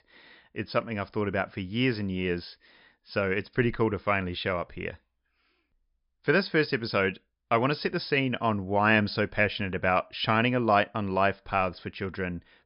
It's something I've thought about for years and years, so it's pretty cool to finally show up here. For this first episode, I want to set the scene on why I'm so passionate about shining a light on life paths for children